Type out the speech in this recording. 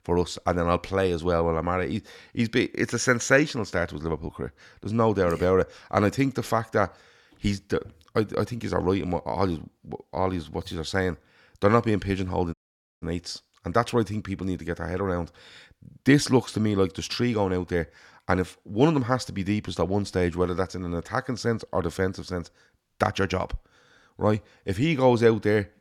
for us and then I'll play as well while I'm at it. He's, he's be, it's a sensational start with Liverpool career. There's no doubt about it. And I think the fact that he's. I think he's all right in what all, all his watches are saying. They're not being pigeonholed into and eights. And that's where I think people need to get their head around. This looks to me like there's three going out there. And if one of them has to be deepest at one stage, whether that's in an attacking sense or defensive sense, that's your job, right? If he goes out there,